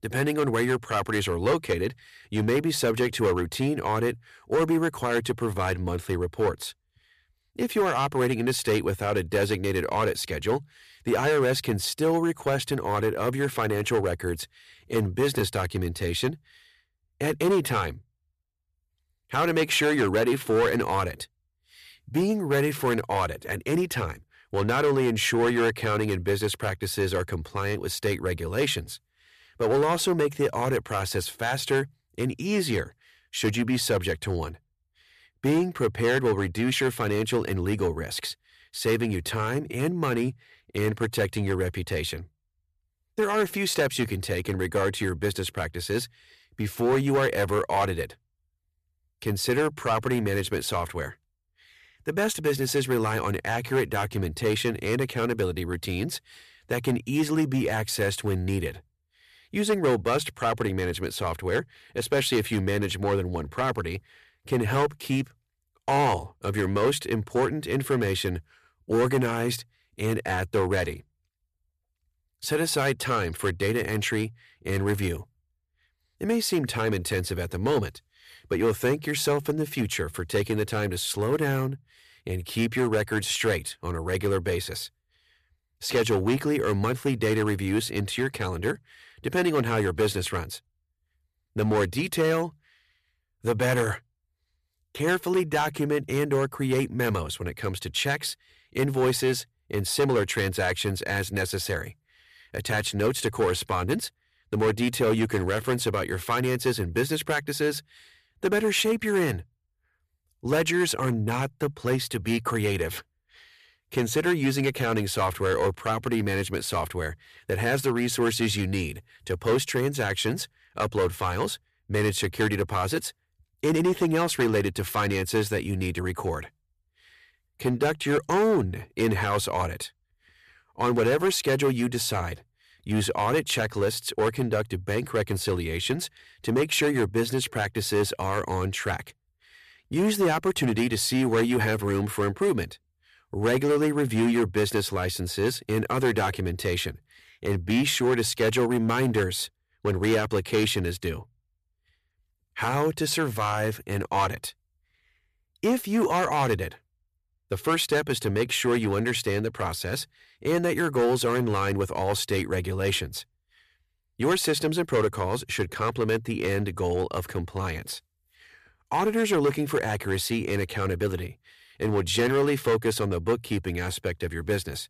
Depending on where your properties are located, you may be subject to a routine audit or be required to provide monthly reports. If you are operating in a state without a designated audit schedule, the IRS can still request an audit of your financial records and business documentation at any time. How to make sure you're ready for an audit. Being ready for an audit at any time will not only ensure your accounting and business practices are compliant with state regulations, but will also make the audit process faster and easier should you be subject to one. Being prepared will reduce your financial and legal risks, saving you time and money, and protecting your reputation. There are a few steps you can take in regard to your business practices before you are ever audited. Consider property management software. The best businesses rely on accurate documentation and accountability routines that can easily be accessed when needed. Using robust property management software, especially if you manage more than one property, can help keep all of your most important information organized and at the ready. Set aside time for data entry and review. It may seem time intensive at the moment, but you'll thank yourself in the future for taking the time to slow down and keep your records straight on a regular basis. Schedule weekly or monthly data reviews into your calendar, depending on how your business runs. The more detail, the better. Carefully document and/or create memos when it comes to checks, invoices, and similar transactions as necessary. Attach notes to correspondence. The more detail you can reference about your finances and business practices, the better shape you're in. Ledgers are not the place to be creative. Consider using accounting software or property management software that has the resources you need to post transactions, upload files, manage security deposits, and anything else related to finances that you need to record. Conduct your own in house audit. On whatever schedule you decide, Use audit checklists or conduct bank reconciliations to make sure your business practices are on track. Use the opportunity to see where you have room for improvement. Regularly review your business licenses and other documentation, and be sure to schedule reminders when reapplication is due. How to survive an audit. If you are audited, the first step is to make sure you understand the process and that your goals are in line with all state regulations. Your systems and protocols should complement the end goal of compliance. Auditors are looking for accuracy and accountability and will generally focus on the bookkeeping aspect of your business.